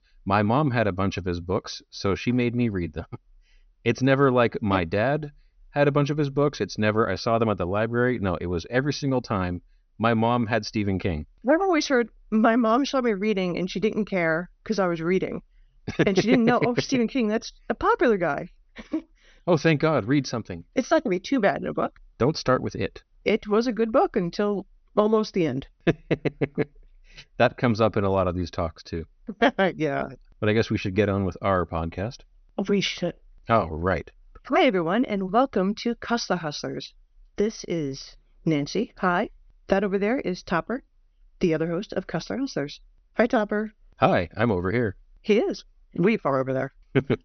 my mom had a bunch of his books so she made me read them it's never like my dad had a bunch of his books it's never i saw them at the library no it was every single time my mom had Stephen King. I've always heard my mom saw me reading and she didn't care because I was reading, and she didn't know oh Stephen King that's a popular guy. oh thank God, read something. It's not going to be too bad in a book. Don't start with it. It was a good book until almost the end. that comes up in a lot of these talks too. yeah. But I guess we should get on with our podcast. We should. Oh right. Hi everyone and welcome to Cuss Hustlers. This is Nancy. Hi. That over there is Topper, the other host of Kessler Hustlers. Hi, Topper. Hi, I'm over here. He is. We far over there.